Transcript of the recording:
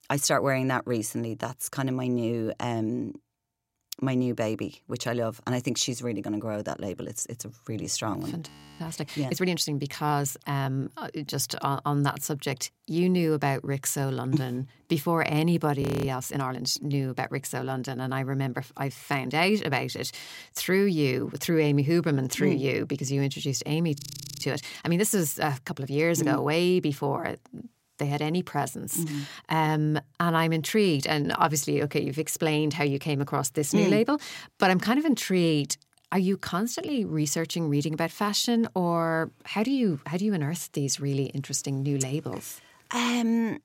I start wearing that recently that 's kind of my new um my new baby, which I love. And I think she's really going to grow that label. It's it's a really strong one. Fantastic. Yeah. It's really interesting because, um, just on, on that subject, you knew about Rixo London before anybody else in Ireland knew about Rixo London. And I remember I found out about it through you, through Amy Huberman, through mm. you, because you introduced Amy to it. I mean, this is a couple of years ago, mm. way before. It, they had any presence mm-hmm. um, and i'm intrigued and obviously okay you've explained how you came across this new mm. label but i'm kind of intrigued are you constantly researching reading about fashion or how do you how do you unearth these really interesting new labels um,